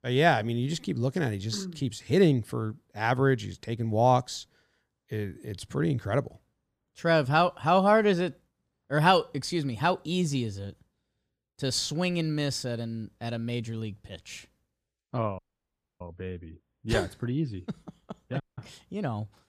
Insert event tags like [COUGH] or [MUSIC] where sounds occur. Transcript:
but, yeah, I mean, you just keep looking at it. He just keeps hitting for average. He's taking walks. It, it's pretty incredible. Trev, how, how hard is it, or how, excuse me, how easy is it to swing and miss at, an, at a major league pitch? Oh, baby. Yeah, it's pretty easy. [LAUGHS] yeah. You know,